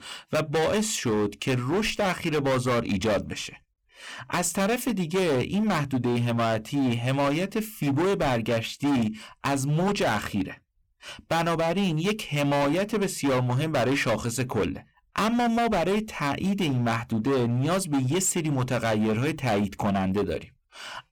و باعث شد که رشد اخیر بازار ایجاد بشه از طرف دیگه این محدوده ای حمایتی حمایت فیبو برگشتی از موج اخیره بنابراین یک حمایت بسیار مهم برای شاخص کله اما ما برای تایید این محدوده نیاز به یه سری متغیرهای تایید کننده داریم